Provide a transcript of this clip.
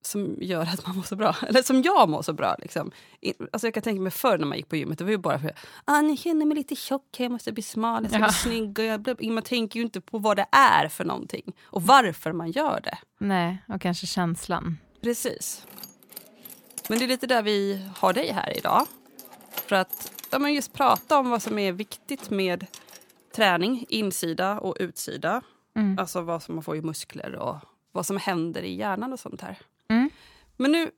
som gör att man mår så bra. Eller som jag mår så bra. Liksom. Alltså jag kan tänka mig förr när man gick på gymmet, det var ju bara för att jag ah, känner mig lite tjock, jag måste bli smal. Jag ska ja. bli snygg jag man tänker ju inte på vad det är för någonting. och varför man gör det. Nej, och kanske känslan. Precis. Men det är lite där vi har dig här idag. För att ja, just prata om vad som är viktigt med träning, insida och utsida. Mm. Alltså vad som man får i muskler och vad som händer i hjärnan och sånt. här. Mm. Men nu